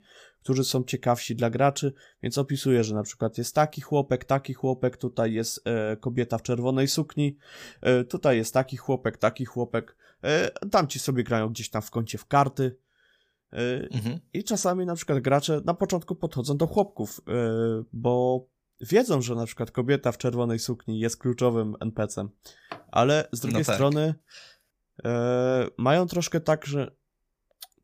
którzy są ciekawsi dla graczy, więc opisuję, że na przykład jest taki chłopek, taki chłopek, tutaj jest e, kobieta w czerwonej sukni, e, tutaj jest taki chłopek, taki chłopek. E, tamci sobie grają gdzieś tam w kącie w karty. E, mhm. I czasami na przykład gracze na początku podchodzą do chłopków, e, bo wiedzą, że na przykład kobieta w czerwonej sukni jest kluczowym NPC-em. Ale z drugiej no tak. strony E, mają troszkę tak, że